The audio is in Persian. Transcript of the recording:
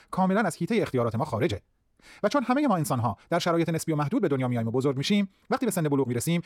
کاملا از حیطه اختیارات ما خارجه و چون همه ما انسان ها در شرایط نسبی و محدود به دنیا میاییم و بزرگ میشیم وقتی به سن بلوغ میرسیم